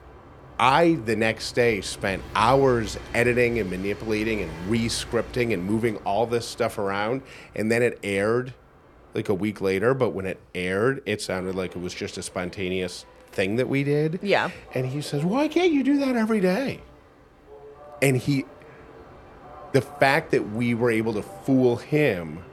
i the next day spent hours editing and manipulating and re-scripting and moving all this stuff around and then it aired like a week later but when it aired it sounded like it was just a spontaneous thing that we did yeah and he says why can't you do that every day and he the fact that we were able to fool him